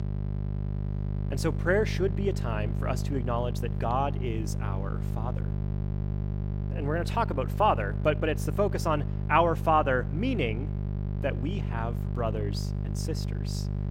and so prayer should be a time for us to acknowledge that god is our father and we're going to talk about father but but it's the focus on our father meaning that we have brothers and sisters